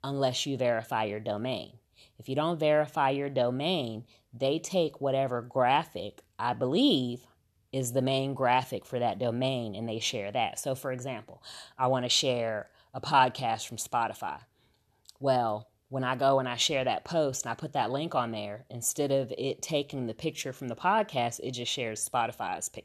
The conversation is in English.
Unless you verify your domain. If you don't verify your domain, they take whatever graphic I believe is the main graphic for that domain and they share that. So, for example, I want to share a podcast from Spotify. Well, when I go and I share that post and I put that link on there, instead of it taking the picture from the podcast, it just shares Spotify's